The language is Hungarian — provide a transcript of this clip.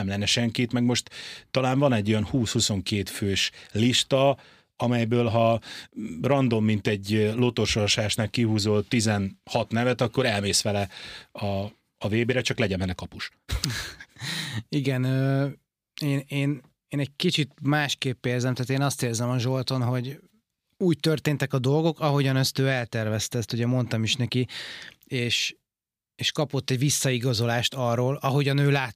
lenne senkit, meg most talán van egy olyan 20-22 fős lista, amelyből ha random, mint egy lótorsorosásnak kihúzol 16 nevet, akkor elmész vele a a vb csak legyen benne kapus. Igen, euh, én, én, én egy kicsit másképp érzem, tehát én azt érzem a Zsolton, hogy úgy történtek a dolgok, ahogyan ezt ő eltervezte, ezt ugye mondtam is neki, és, és kapott egy visszaigazolást arról, ahogyan ő